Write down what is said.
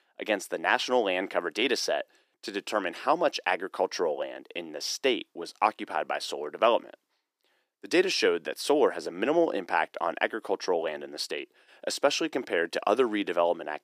against the National Land Cover dataset to determine how much agricultural land in the state was occupied by solar development. The data showed that solar has a minimal impact on agricultural land in the state, especially compared to other redevelopment